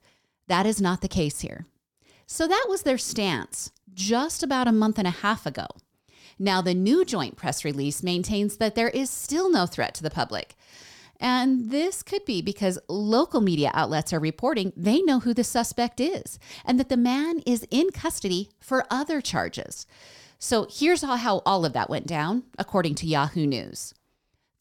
That is not the case here. So, that was their stance just about a month and a half ago. Now, the new joint press release maintains that there is still no threat to the public. And this could be because local media outlets are reporting they know who the suspect is and that the man is in custody for other charges. So here's how all of that went down, according to Yahoo News.